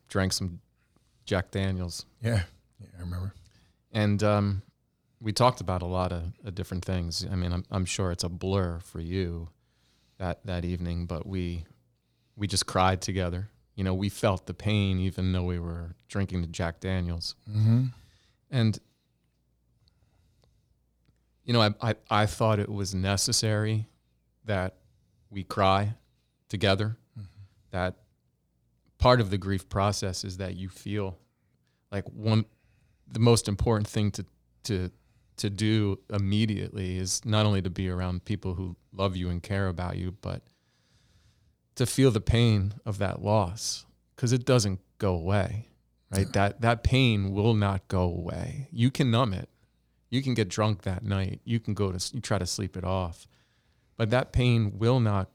drank some Jack Daniels, yeah, yeah I remember, and um we talked about a lot of, of different things i mean i'm I'm sure it's a blur for you that that evening, but we we just cried together, you know, we felt the pain, even though we were drinking the jack Daniels mm-hmm. And, you know, I, I, I thought it was necessary that we cry together. Mm-hmm. That part of the grief process is that you feel like one, the most important thing to, to, to do immediately is not only to be around people who love you and care about you, but to feel the pain of that loss because it doesn't go away. Right? That, that pain will not go away. You can numb it. You can get drunk that night. You can go to you try to sleep it off, but that pain will not